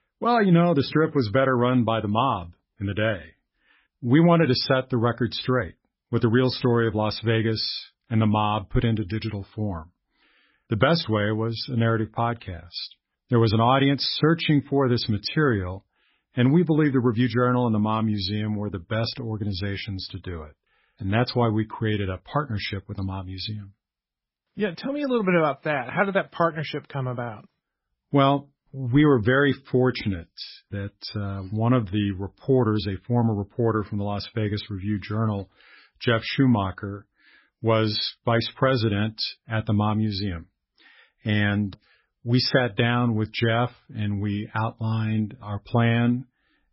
well, you know, the strip was better run by the mob in the day. We wanted to set the record straight with the real story of Las Vegas and the mob put into digital form. The best way was a narrative podcast. There was an audience searching for this material, and we believe the Review Journal and the Mob Museum were the best organizations to do it. And that's why we created a partnership with the Mob Museum. Yeah, tell me a little bit about that. How did that partnership come about? Well, we were very fortunate that uh, one of the reporters, a former reporter from the Las Vegas Review Journal, Jeff Schumacher, was vice president at the Ma Museum. And we sat down with Jeff and we outlined our plan